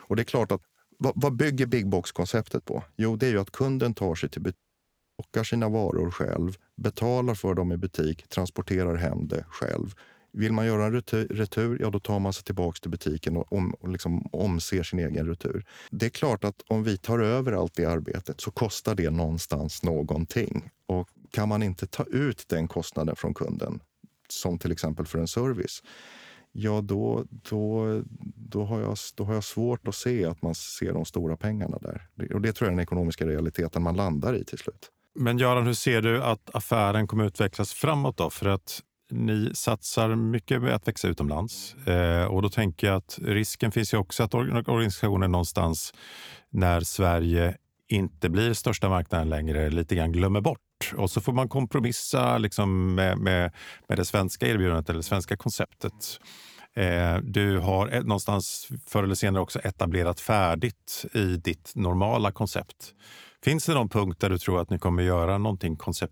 Och det är klart att, vad, vad bygger Bigbox-konceptet på? Jo, det är ju att kunden tar sig till butiken, plockar sina varor själv, betalar för dem i butik, transporterar hem det själv. Vill man göra en retur, ja då tar man sig tillbaka till butiken och, och liksom, omser sin egen retur. Det är klart att om vi tar över allt det arbetet så kostar det någonstans någonting. Och kan man inte ta ut den kostnaden från kunden, som till exempel för en service, ja då, då, då, har, jag, då har jag svårt att se att man ser de stora pengarna där. Och det tror jag är den ekonomiska realiteten man landar i till slut. Men Göran, hur ser du att affären kommer utvecklas framåt? då för att- ni satsar mycket på att växa utomlands eh, och då tänker jag att risken finns ju också att organisationen någonstans när Sverige inte blir största marknaden längre lite grann glömmer bort och så får man kompromissa liksom, med, med, med det svenska erbjudandet eller det svenska konceptet. Du har någonstans förr eller senare också etablerat färdigt i ditt normala koncept. Finns det någon punkt där du tror att ni kommer göra någonting